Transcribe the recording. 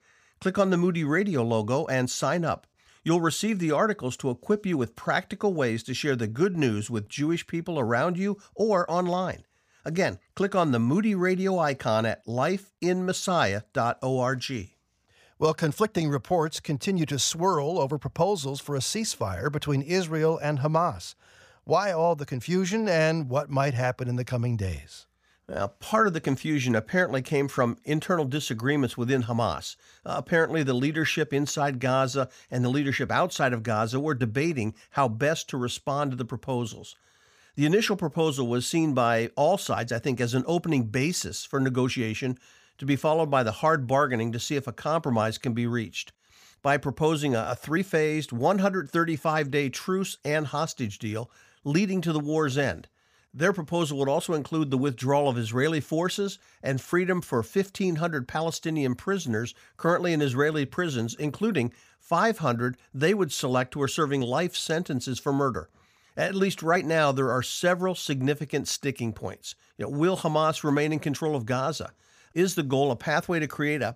click on the Moody Radio logo, and sign up. You'll receive the articles to equip you with practical ways to share the good news with Jewish people around you or online. Again, click on the Moody Radio icon at lifeinmessiah.org. Well, conflicting reports continue to swirl over proposals for a ceasefire between Israel and Hamas. Why all the confusion, and what might happen in the coming days? Now, part of the confusion apparently came from internal disagreements within Hamas. Uh, apparently, the leadership inside Gaza and the leadership outside of Gaza were debating how best to respond to the proposals. The initial proposal was seen by all sides, I think, as an opening basis for negotiation to be followed by the hard bargaining to see if a compromise can be reached by proposing a, a three phased, 135 day truce and hostage deal leading to the war's end. Their proposal would also include the withdrawal of Israeli forces and freedom for 1,500 Palestinian prisoners currently in Israeli prisons, including 500 they would select who are serving life sentences for murder. At least right now, there are several significant sticking points. You know, will Hamas remain in control of Gaza? Is the goal a pathway to create a